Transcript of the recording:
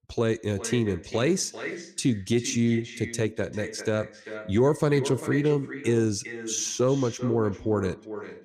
play uh, team in place to get you to take that next step. Your financial freedom is so much more important.